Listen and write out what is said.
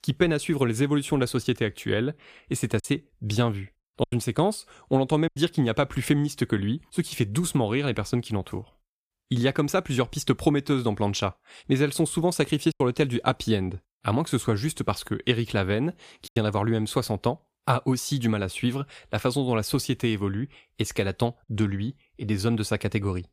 qui peine à suivre les évolutions de la société actuelle, et c'est assez bien vu. Dans une séquence, on l'entend même dire qu'il n'y a pas plus féministe que lui, ce qui fait doucement rire les personnes qui l'entourent. Il y a comme ça plusieurs pistes prometteuses dans Plancha, mais elles sont souvent sacrifiées sur le tel du happy end, à moins que ce soit juste parce que Eric Laven, qui vient d'avoir lui-même 60 ans, a aussi du mal à suivre la façon dont la société évolue et ce qu'elle attend de lui et des hommes de sa catégorie.